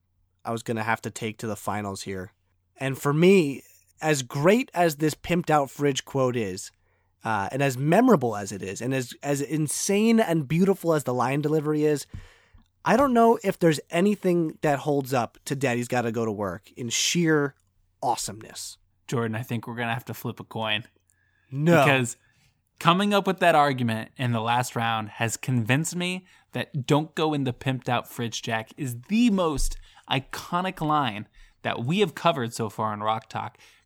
I was gonna have to take to the finals here, and for me, as great as this pimped out fridge quote is uh, and as memorable as it is and as as insane and beautiful as the line delivery is, I don't know if there's anything that holds up to Daddy's gotta go to work in sheer awesomeness, Jordan, I think we're gonna have to flip a coin no because. Coming up with that argument in the last round has convinced me that don't go in the pimped out fridge, Jack, is the most iconic line that we have covered so far in Rock Talk